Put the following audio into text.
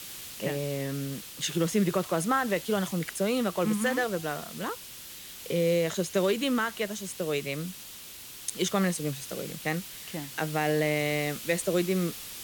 שכאילו עושים בדיקות כל הזמן, וכאילו אנחנו מקצועיים והכל בסדר mm-hmm. ובלה בלה. עכשיו סטרואידים, מה הקטע של סטרואידים? יש כל מיני סוגים של סטרואידים, כן? כן. אבל, ויש סטרואידים